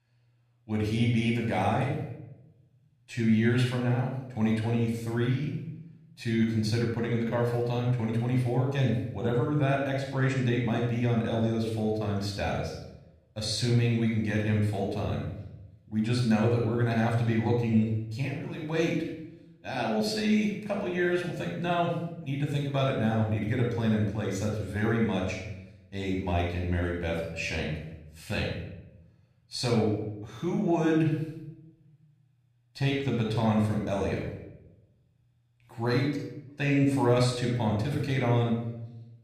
would he be the guy two years from now, 2023, to consider putting in the car full time? 2024, again, whatever that expiration date might be on Elio's full time status, assuming we can get him full time. We just know that we're going to have to be looking, can't really wait. Uh, we'll see. A couple years, we'll think, no. Need to think about it now, need to get a plan in place. That's very much a Mike and Mary Beth Shank thing. So who would take the baton from Elio? Great thing for us to pontificate on.